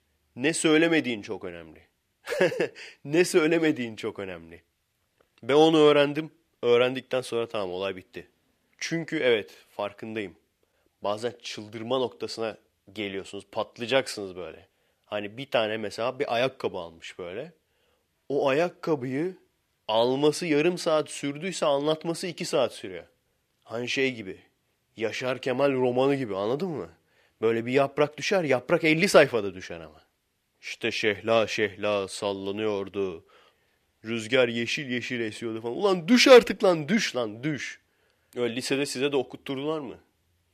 Ne söylemediğin çok önemli. ne söylemediğin çok önemli. Ben onu öğrendim. Öğrendikten sonra tamam olay bitti. Çünkü evet farkındayım. Bazen çıldırma noktasına geliyorsunuz. Patlayacaksınız böyle. Hani bir tane mesela bir ayakkabı almış böyle. O ayakkabıyı alması yarım saat sürdüyse anlatması iki saat sürüyor. Han şey gibi. Yaşar Kemal romanı gibi anladın mı? Böyle bir yaprak düşer. Yaprak elli sayfada düşer ama. İşte şehla şehla sallanıyordu. Rüzgar yeşil yeşil esiyordu falan. Ulan düş artık lan düş lan düş. Öyle lisede size de okutturdular mı?